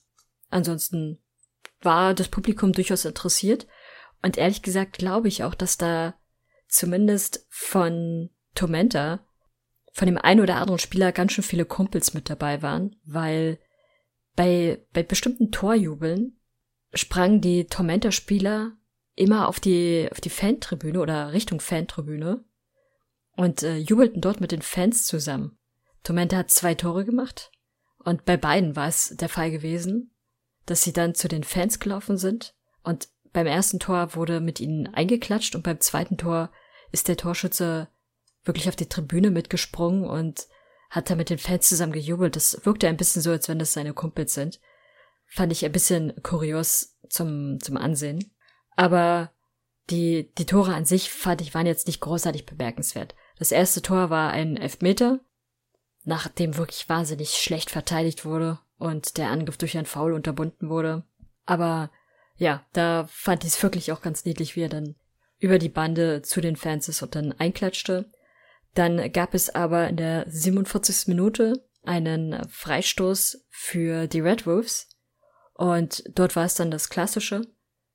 ansonsten war das Publikum durchaus interessiert. Und ehrlich gesagt glaube ich auch, dass da zumindest von Tormenta, von dem einen oder anderen Spieler ganz schön viele Kumpels mit dabei waren, weil bei, bei bestimmten Torjubeln sprangen die Tormenta-Spieler immer auf die, auf die Fantribüne oder Richtung Fantribüne und äh, jubelten dort mit den Fans zusammen. Tormenta hat zwei Tore gemacht und bei beiden war es der Fall gewesen, dass sie dann zu den Fans gelaufen sind und beim ersten Tor wurde mit ihnen eingeklatscht und beim zweiten Tor ist der Torschütze wirklich auf die Tribüne mitgesprungen und hat da mit den Fans zusammen gejubelt. Das wirkte ein bisschen so, als wenn das seine Kumpels sind. Fand ich ein bisschen kurios zum, zum Ansehen. Aber die, die Tore an sich, fand ich, waren jetzt nicht großartig bemerkenswert. Das erste Tor war ein Elfmeter, nachdem wirklich wahnsinnig schlecht verteidigt wurde und der Angriff durch einen Foul unterbunden wurde. Aber ja, da fand ich es wirklich auch ganz niedlich, wie er dann über die Bande zu den Fans ist und dann einklatschte. Dann gab es aber in der 47. Minute einen Freistoß für die Red Wolves und dort war es dann das Klassische.